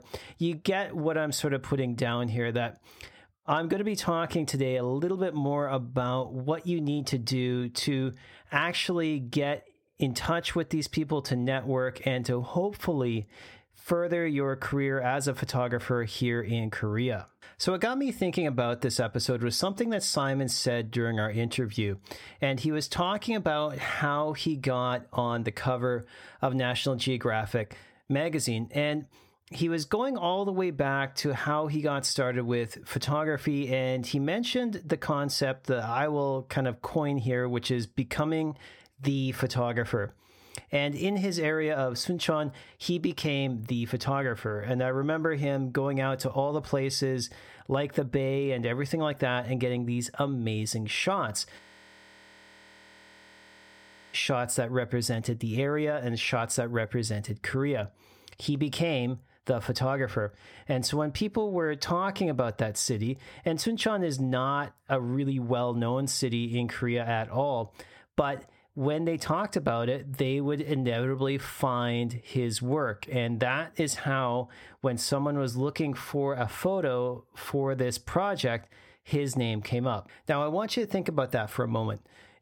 you get what I'm sort of putting down here that I'm going to be talking today a little bit more about what you need to do to actually get in touch with these people, to network, and to hopefully further your career as a photographer here in Korea so what got me thinking about this episode was something that simon said during our interview, and he was talking about how he got on the cover of national geographic magazine, and he was going all the way back to how he got started with photography, and he mentioned the concept that i will kind of coin here, which is becoming the photographer. and in his area of suncheon, he became the photographer, and i remember him going out to all the places, like the bay and everything like that, and getting these amazing shots—shots shots that represented the area, and shots that represented Korea—he became the photographer. And so, when people were talking about that city, and Suncheon is not a really well-known city in Korea at all, but when they talked about it, they would inevitably find his work, and that is how. When someone was looking for a photo for this project, his name came up. Now, I want you to think about that for a moment.